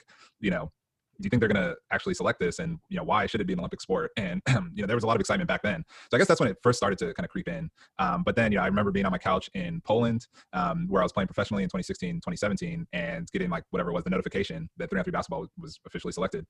you know, do you think they're gonna actually select this? And you know why should it be an Olympic sport? And you know there was a lot of excitement back then. So I guess that's when it first started to kind of creep in. Um, but then you know I remember being on my couch in Poland. Um, where I was playing professionally in 2016, 2017, and getting like whatever it was the notification that three on three basketball was, was officially selected